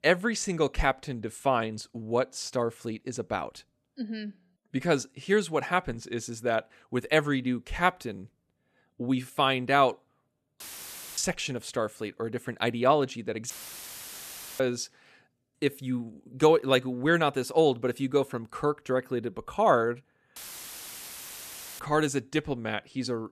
every single captain defines what Starfleet is about. Mm-hmm. Because here's what happens is, is that with every new captain we find out section of starfleet or a different ideology that exists because if you go like we're not this old but if you go from Kirk directly to Picard Picard is a diplomat he's a